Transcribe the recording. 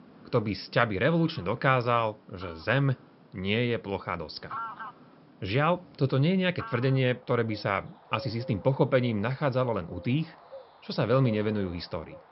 kto by sťaby ťaby revolučne dokázal, že zem nie je plochá doska. Žiaľ, toto nie je nejaké tvrdenie, ktoré by sa asi s istým pochopením nachádzalo len u tých, čo sa veľmi nevenujú histórii.